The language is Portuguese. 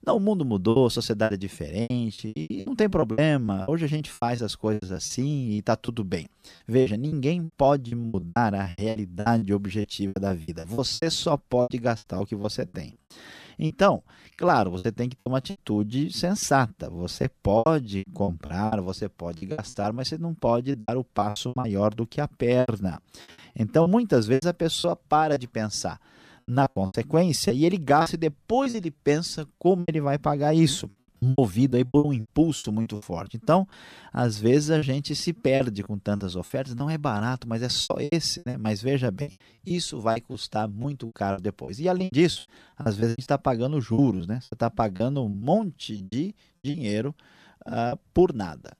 não, o mundo mudou, a sociedade é diferente e não tem problema. Hoje a gente faz as coisas assim e está tudo bem. Veja, ninguém pode mudar a realidade objetiva da vida. Você só pode gastar o que você tem. Então, claro, você tem que ter uma atitude sensata. Você pode comprar, você pode gastar, mas você não pode dar o passo maior do que a perna. Então, muitas vezes a pessoa para de pensar. Na consequência, e ele gasta e depois ele pensa como ele vai pagar isso, movido aí por um impulso muito forte. Então, às vezes a gente se perde com tantas ofertas, não é barato, mas é só esse, né? Mas veja bem, isso vai custar muito caro depois. E além disso, às vezes a gente está pagando juros, né? Você está pagando um monte de dinheiro uh, por nada.